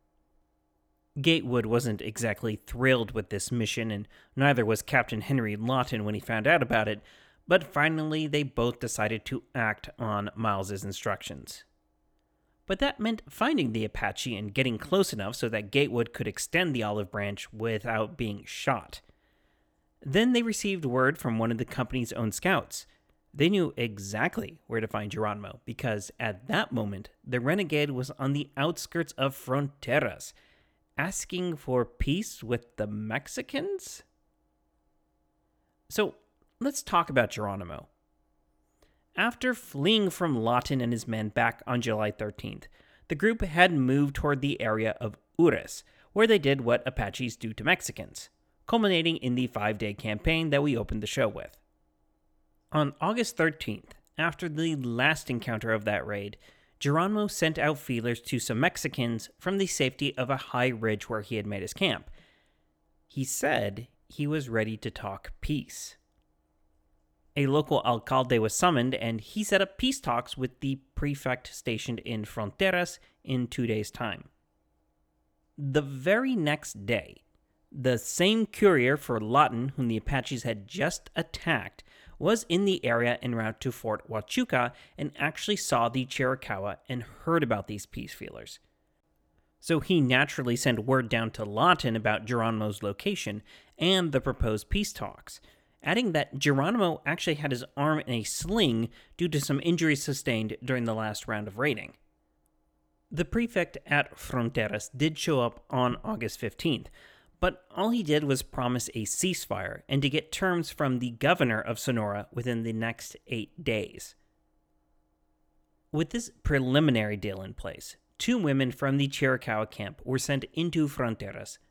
gatewood wasn't exactly thrilled with this mission and neither was captain henry lawton when he found out about it but finally they both decided to act on miles's instructions. but that meant finding the apache and getting close enough so that gatewood could extend the olive branch without being shot then they received word from one of the company's own scouts. They knew exactly where to find Geronimo because at that moment, the renegade was on the outskirts of Fronteras, asking for peace with the Mexicans? So, let's talk about Geronimo. After fleeing from Lawton and his men back on July 13th, the group had moved toward the area of Ures, where they did what Apaches do to Mexicans, culminating in the five day campaign that we opened the show with. On August 13th, after the last encounter of that raid, Geronimo sent out feelers to some Mexicans from the safety of a high ridge where he had made his camp. He said he was ready to talk peace. A local alcalde was summoned and he set up peace talks with the prefect stationed in Fronteras in two days' time. The very next day, the same courier for Lawton, whom the Apaches had just attacked, was in the area en route to Fort Huachuca and actually saw the Chiricahua and heard about these peace feelers. So he naturally sent word down to Lawton about Geronimo's location and the proposed peace talks, adding that Geronimo actually had his arm in a sling due to some injuries sustained during the last round of raiding. The prefect at Fronteras did show up on August 15th. But all he did was promise a ceasefire and to get terms from the governor of Sonora within the next eight days. With this preliminary deal in place, two women from the Chiricahua camp were sent into Fronteras